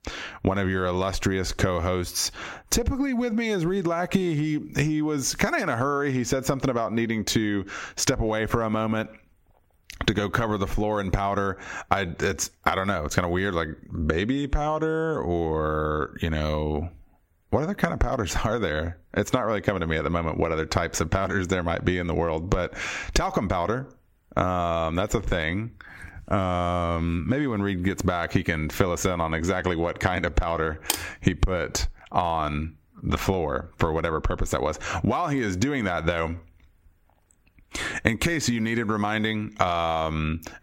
one of your illustrious co-hosts. Typically, with me is Reed Lackey. He he was kind of in a hurry. He said something about needing to step away for a moment to go cover the floor in powder i it's i don't know it's kind of weird like baby powder or you know what other kind of powders are there it's not really coming to me at the moment what other types of powders there might be in the world but talcum powder um, that's a thing um, maybe when reed gets back he can fill us in on exactly what kind of powder he put on the floor for whatever purpose that was while he is doing that though in case you needed reminding um